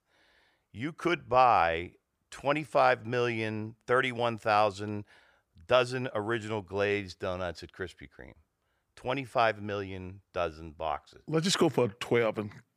you could buy 25,031,000 dozen original glazed donuts at Krispy Kreme. Twenty five million dozen boxes. Let's just go for twelve and